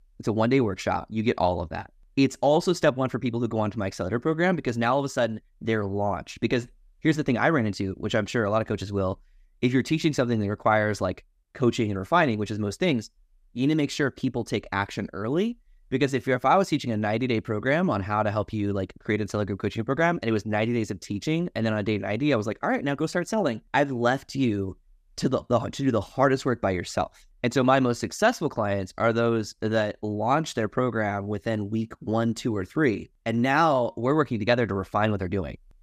it's a one-day workshop, you get all of that. It's also step one for people who go onto my accelerator program because now all of a sudden they're launched. Because here's the thing I ran into, which I'm sure a lot of coaches will, if you're teaching something that requires like coaching and refining, which is most things, you need to make sure people take action early because if you're, if I was teaching a 90 day program on how to help you like create and sell a seller group coaching program, and it was 90 days of teaching, and then on a day in ID, I was like, all right, now go start selling. I've left you to the to do the hardest work by yourself. And so my most successful clients are those that launch their program within week one, two, or three. And now we're working together to refine what they're doing